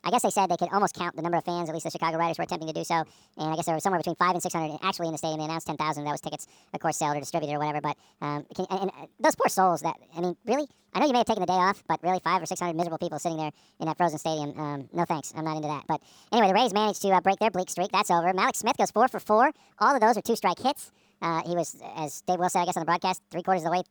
guess they said they could almost count the number of fans. At least the Chicago Writers were attempting to do so, and I guess there was somewhere between five and six hundred actually in the stadium. They announced ten thousand. That was tickets, of course, sold or distributed or whatever, but. Um, can, and, and those poor souls that, I mean, really? I know you may have taken the day off, but really, five or 600 miserable people sitting there in that frozen stadium. Um, no thanks. I'm not into that. But anyway, the Rays managed to uh, break their bleak streak. That's over. Malik Smith goes four for four. All of those are two strike hits. Uh, he was, as Dave Will said, I guess on the broadcast, three quarters of the way uh,